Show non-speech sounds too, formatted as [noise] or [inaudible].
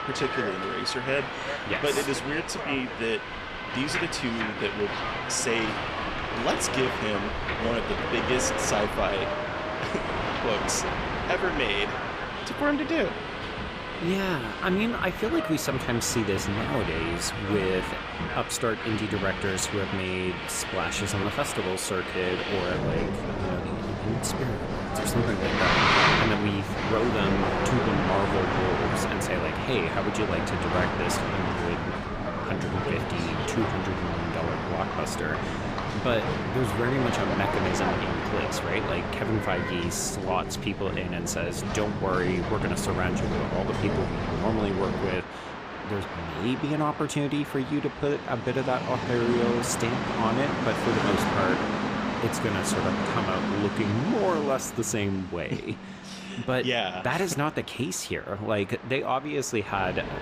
particularly in Eraserhead. Yes. but it is weird to me that these are the two that would say, "Let's give him one of the biggest sci-fi." [laughs] Books ever made to for him to do. Yeah. I mean, I feel like we sometimes see this nowadays with upstart indie directors who have made splashes on the festival circuit or at like, you know, the Independent Spirit Awards or something like that. And then we throw them to the Marvel Wolves and say, like, hey, how would you like to direct this hundred, hundred and fifty, two hundred million dollar blockbuster? But there's very much a mechanism in place, right? Like Kevin Feige slots people in and says, don't worry, we're going to surround you with all the people we normally work with. There's maybe an opportunity for you to put a bit of that authorial stamp on it, but for the most part, it's going to sort of come out looking more or less the same way but yeah that is not the case here like they obviously had